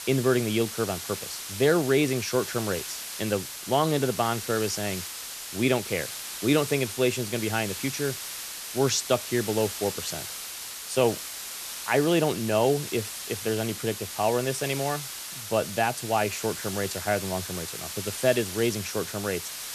inverting the yield curve on purpose. They're raising short-term rates, and the long end of the bond curve is saying, "We don't care. We don't think inflation is going to be high in the future. We're stuck here below 4%." So, I really don't know if if there's any predictive power in this anymore. But that's why short-term rates are higher than long-term rates right now because the Fed is raising short-term rates,